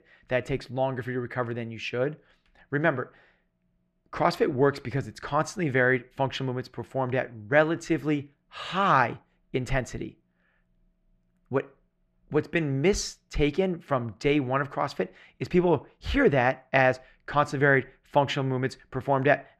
that it takes longer for you to recover than you should remember crossfit works because it's constantly varied functional movements performed at relatively high intensity what, what's been mistaken from day one of crossfit is people hear that as constant varied functional movements performed at